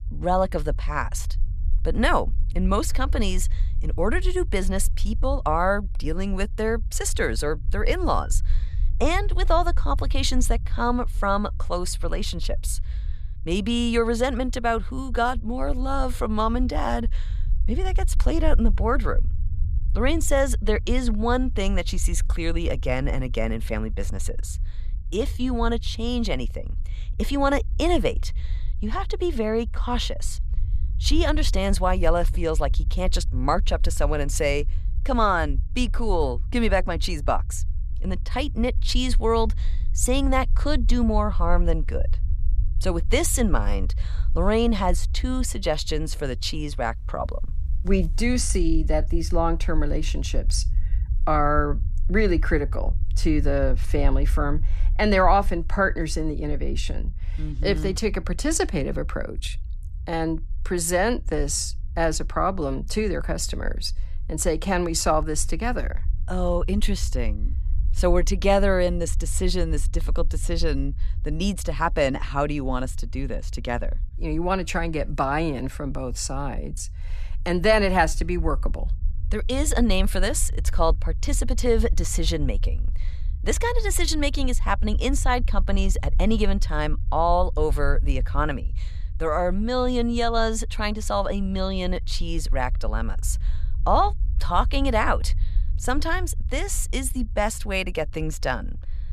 relic of the past. But no, in most companies, in order to do business, people are dealing with their sisters or their in laws, and with all the complications that come from close relationships. Maybe your resentment about who got more love from mom and dad, maybe that gets played out in the boardroom. Lorraine says there is one thing that she sees clearly again and again in family businesses. If you want to change anything, if you want to innovate, you have to be very cautious. She understands why Yella feels like he can't just march up to someone and say, Come on, be cool, give me back my cheese box. In the tight knit cheese world, saying that could do more harm than good. So, with this in mind, Lorraine has two suggestions for the cheese rack problem we do see that these long-term relationships are really critical to the family firm and they're often partners in the innovation mm-hmm. if they take a participative approach and present this as a problem to their customers and say can we solve this together oh interesting so we're together in this decision this difficult decision that needs to happen how do you want us to do this together you know you want to try and get buy-in from both sides and then it has to be workable. There is a name for this. It's called participative decision making. This kind of decision making is happening inside companies at any given time all over the economy. There are a million Yellas trying to solve a million cheese rack dilemmas, all talking it out. Sometimes this is the best way to get things done.